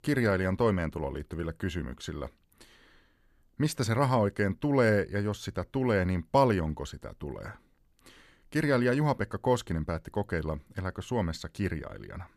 kirjailijan toimeentuloon liittyvillä kysymyksillä. Mistä se raha oikein tulee ja jos sitä tulee, niin paljonko sitä tulee? Kirjailija Juha-Pekka Koskinen päätti kokeilla, elääkö Suomessa kirjailijana.